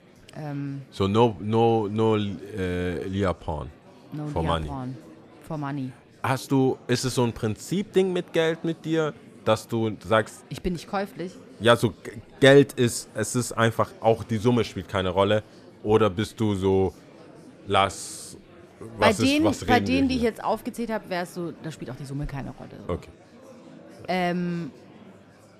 so no no, no, no äh, lia porn No for Lia money. porn For money. Hast du, ist es so ein Prinzipding mit Geld mit dir, dass du sagst... Ich bin nicht käuflich. Ja, so g- Geld ist, es ist einfach, auch die Summe spielt keine Rolle. Oder bist du so, lass was? Bei denen, den, die, die ich jetzt aufgezählt habe, wäre es so, da spielt auch die Summe keine Rolle. So. Okay. Ja. Ähm,